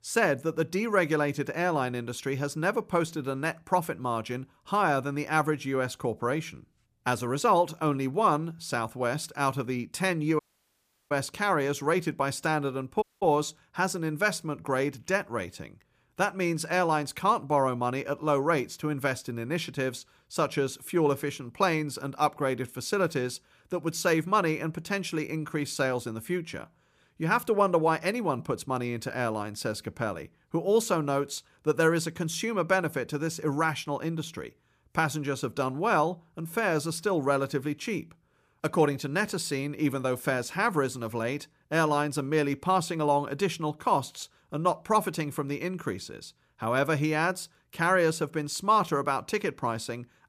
said that the deregulated airline industry has never posted a net profit margin higher than the average US corporation. As a result, only one, Southwest, out of the 10 US carriers rated by Standard & Poor's has an investment grade debt rating. That means airlines can't borrow money at low rates to invest in initiatives such as fuel-efficient planes and upgraded facilities that would save money and potentially increase sales in the future. You have to wonder why anyone puts money into airlines, says Capelli, who also notes that there is a consumer benefit to this irrational industry. Passengers have done well and fares are still relatively cheap. According to Netascene, even though fares have risen of late, airlines are merely passing along additional costs and not profiting from the increases. However, he adds, carriers have been smarter about ticket pricing